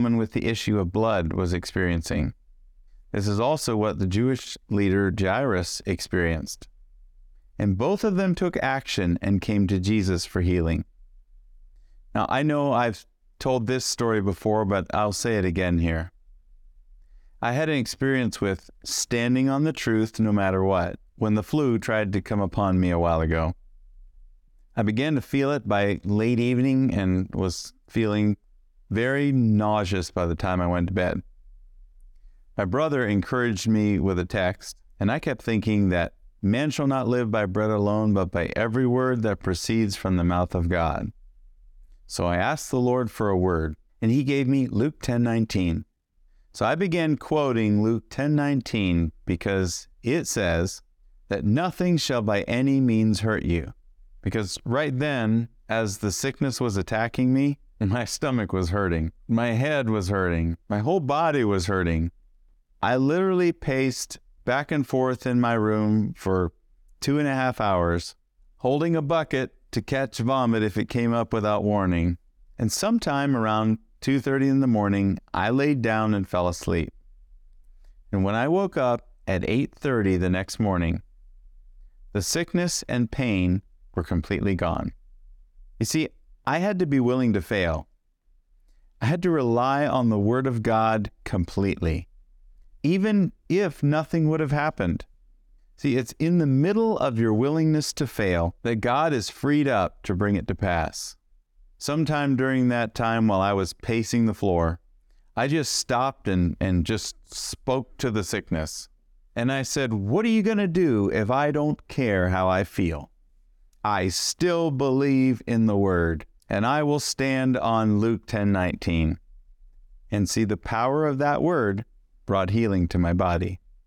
with the issue of blood was experiencing. This is also what the Jewish leader Jairus experienced. And both of them took action and came to Jesus for healing. Now, I know I've told this story before, but I'll say it again here. I had an experience with standing on the truth no matter what when the flu tried to come upon me a while ago. I began to feel it by late evening and was feeling very nauseous by the time I went to bed. My brother encouraged me with a text and I kept thinking that man shall not live by bread alone but by every word that proceeds from the mouth of God. So I asked the Lord for a word and he gave me Luke 10:19. So I began quoting Luke 10:19 because it says that nothing shall by any means hurt you. Because right then as the sickness was attacking me and my stomach was hurting, my head was hurting, my whole body was hurting i literally paced back and forth in my room for two and a half hours holding a bucket to catch vomit if it came up without warning and sometime around two thirty in the morning i laid down and fell asleep and when i woke up at eight thirty the next morning the sickness and pain were completely gone. you see i had to be willing to fail i had to rely on the word of god completely even if nothing would have happened see it's in the middle of your willingness to fail that god is freed up to bring it to pass sometime during that time while i was pacing the floor i just stopped and and just spoke to the sickness and i said what are you going to do if i don't care how i feel i still believe in the word and i will stand on luke 10:19 and see the power of that word brought healing to my body